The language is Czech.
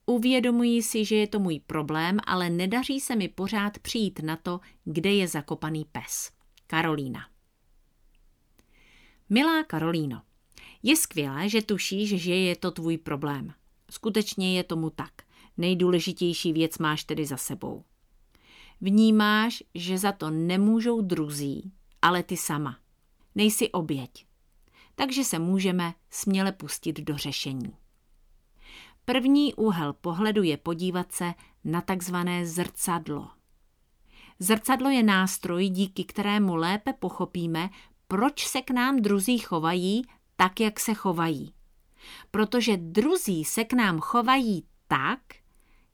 Uvědomuji si, že je to můj problém, ale nedaří se mi pořád přijít na to, kde je zakopaný pes. Karolina Milá Karolíno, je skvělé, že tušíš, že je to tvůj problém. Skutečně je tomu tak. Nejdůležitější věc máš tedy za sebou. Vnímáš, že za to nemůžou druzí, ale ty sama. Nejsi oběť. Takže se můžeme směle pustit do řešení. První úhel pohledu je podívat se na tzv. zrcadlo. Zrcadlo je nástroj, díky kterému lépe pochopíme, proč se k nám druzí chovají tak, jak se chovají. Protože druzí se k nám chovají tak,